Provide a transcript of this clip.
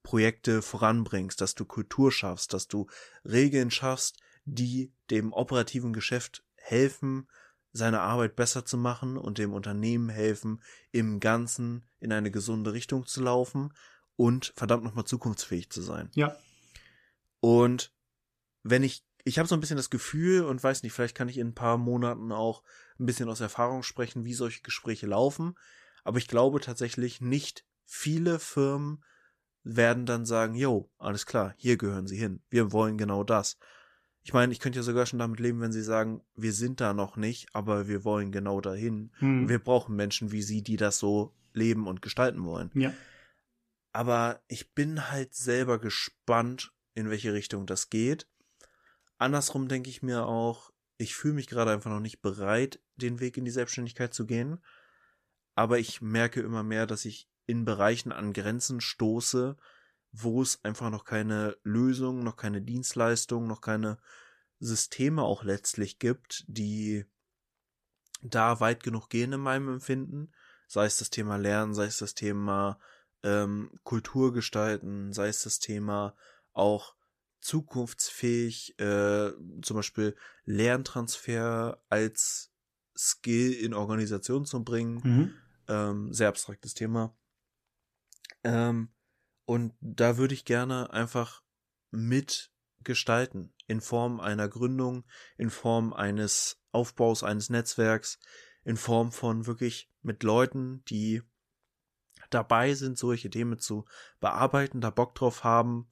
Projekte voranbringst, dass du Kultur schaffst, dass du Regeln schaffst, die dem operativen Geschäft helfen, seine Arbeit besser zu machen und dem Unternehmen helfen, im Ganzen in eine gesunde Richtung zu laufen und verdammt noch mal zukunftsfähig zu sein. Ja. Und wenn ich ich habe so ein bisschen das Gefühl und weiß nicht, vielleicht kann ich in ein paar Monaten auch ein bisschen aus Erfahrung sprechen, wie solche Gespräche laufen. Aber ich glaube tatsächlich nicht viele Firmen werden dann sagen, Jo, alles klar, hier gehören sie hin. Wir wollen genau das. Ich meine, ich könnte ja sogar schon damit leben, wenn sie sagen, wir sind da noch nicht, aber wir wollen genau dahin. Hm. Wir brauchen Menschen wie Sie, die das so leben und gestalten wollen. Ja. Aber ich bin halt selber gespannt, in welche Richtung das geht. Andersrum denke ich mir auch, ich fühle mich gerade einfach noch nicht bereit, den Weg in die Selbstständigkeit zu gehen, aber ich merke immer mehr, dass ich in Bereichen an Grenzen stoße, wo es einfach noch keine Lösung, noch keine Dienstleistung, noch keine Systeme auch letztlich gibt, die da weit genug gehen in meinem Empfinden, sei es das Thema Lernen, sei es das Thema ähm, Kultur gestalten, sei es das Thema auch, zukunftsfähig äh, zum Beispiel Lerntransfer als Skill in Organisation zu bringen. Mhm. Ähm, sehr abstraktes Thema. Ähm, und da würde ich gerne einfach mitgestalten in Form einer Gründung, in Form eines Aufbaus eines Netzwerks, in Form von wirklich mit Leuten, die dabei sind, solche Themen zu bearbeiten, da Bock drauf haben